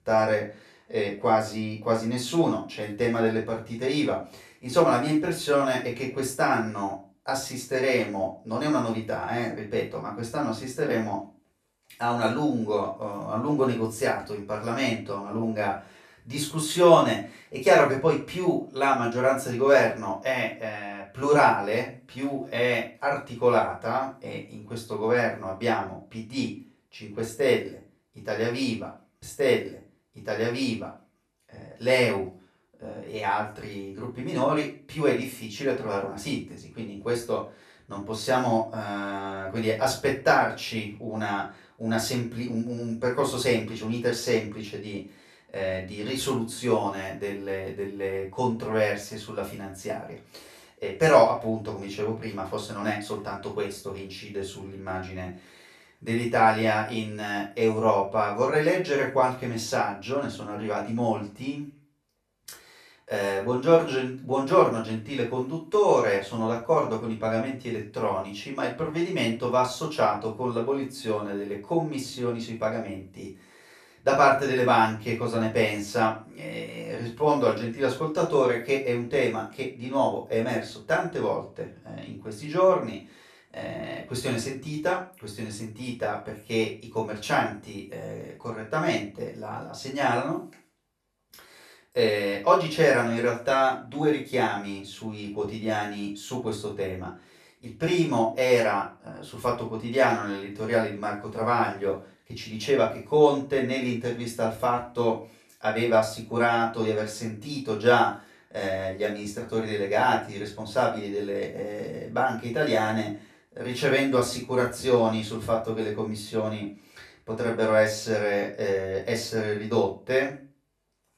Eh, quasi, quasi nessuno, c'è il tema delle partite IVA. Insomma la mia impressione è che quest'anno assisteremo, non è una novità, eh, ripeto, ma quest'anno assisteremo a un lungo, uh, lungo negoziato in Parlamento, a una lunga discussione. È chiaro che poi più la maggioranza di governo è eh, plurale, più è articolata, e in questo governo abbiamo PD, 5 Stelle, Italia Viva, 5 Stelle. Italia Viva, eh, l'EU eh, e altri gruppi minori, più è difficile trovare una sintesi. Quindi in questo non possiamo eh, aspettarci una, una sempli- un, un percorso semplice, un iter semplice di, eh, di risoluzione delle, delle controversie sulla finanziaria. Eh, però appunto, come dicevo prima, forse non è soltanto questo che incide sull'immagine dell'Italia in Europa. Vorrei leggere qualche messaggio, ne sono arrivati molti. Eh, buongiorgi- buongiorno, gentile conduttore, sono d'accordo con i pagamenti elettronici, ma il provvedimento va associato con l'abolizione delle commissioni sui pagamenti da parte delle banche, cosa ne pensa? Eh, rispondo al gentile ascoltatore che è un tema che di nuovo è emerso tante volte eh, in questi giorni. Eh, questione, sentita, questione sentita, perché i commercianti eh, correttamente la, la segnalano. Eh, oggi c'erano in realtà due richiami sui quotidiani su questo tema. Il primo era eh, sul Fatto Quotidiano, nell'editoriale di Marco Travaglio, che ci diceva che Conte, nell'intervista al Fatto, aveva assicurato di aver sentito già eh, gli amministratori delegati, i responsabili delle eh, banche italiane. Ricevendo assicurazioni sul fatto che le commissioni potrebbero essere, eh, essere ridotte,